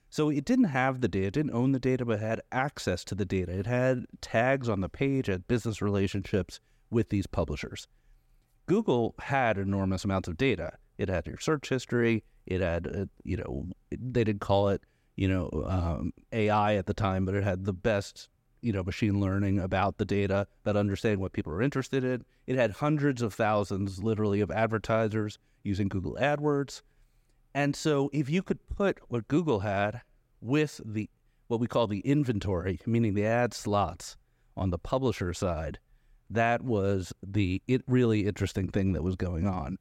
So it didn't have the data; it didn't own the data, but it had access to the data. It had tags on the page, it had business relationships with these publishers. Google had enormous amounts of data. It had your search history. It had you know they didn't call it you know um, AI at the time, but it had the best you know machine learning about the data that understand what people are interested in. It had hundreds of thousands, literally, of advertisers using Google AdWords. And so, if you could put what Google had with the, what we call the inventory, meaning the ad slots on the publisher side, that was the it really interesting thing that was going on